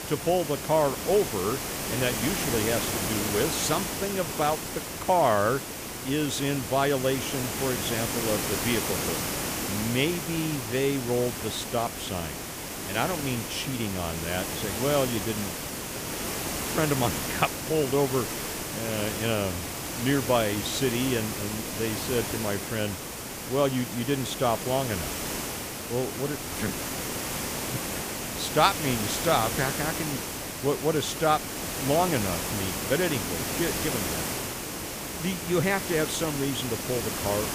To pull the car over, and that usually has to do with something about the car is in violation, for example, of the vehicle code. Maybe they rolled the stop sign. And I don't mean cheating on that and saying, well, you didn't. A friend of mine got pulled over uh, in a nearby city, and, and they said to my friend, well, you you didn't stop long enough. Well, what it did... Stop means stop. How can you? What what does stop long enough mean? But anyway, given that, the you have to have some reason to pull the car